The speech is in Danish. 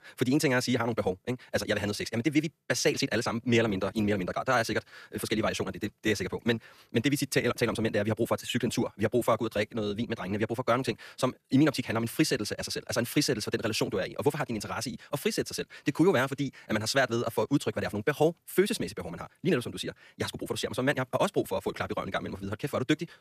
Fordi en ting er at sige, at jeg har nogle behov. Ikke? Altså, jeg vil have noget sex. Jamen, det vil vi basalt set alle sammen, mere eller mindre, i en mere eller mindre grad. Der er sikkert forskellige variationer af det, det, det er jeg sikker på. Men, men det, vi tit taler, taler om som mænd, det er, at vi har brug for at cykle en tur. Vi har brug for at gå ud og drikke noget vin med drengene. Vi har brug for at gøre nogle ting, som i min optik handler om en frisættelse af sig selv. Altså en frisættelse for den relation, du er i. Og hvorfor har din interesse i at frisætte sig selv? Det kunne jo være, fordi at man har svært ved at få udtryk, hvad det er for nogle behov, følelsesmæssige behov, man har. Lige netop som du siger, jeg har sgu brug for, at du ser mig som en mand. Jeg har også brug for at få et i røven en gang imellem og få vide, hold kæft, hvor er du dygtig,